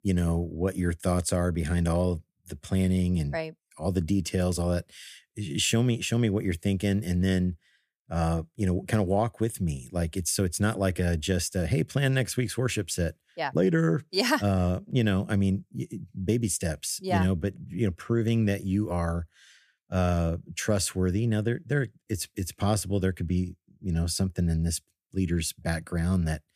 you know what your thoughts are behind all the planning and right. all the details all that show me show me what you're thinking and then uh, you know, kind of walk with me, like it's so it's not like a just a hey plan next week's worship set yeah. later. Yeah, uh, you know, I mean, baby steps. Yeah. you know, but you know, proving that you are uh trustworthy. Now, there, there, it's it's possible there could be you know something in this leader's background that